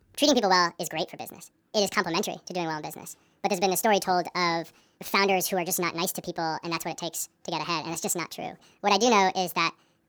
treating people well is great for business it is complementary to doing well in business. But there's been this story told of founders who are just not nice to people, and that's what it takes to get ahead. And it's just not true. What I do know is that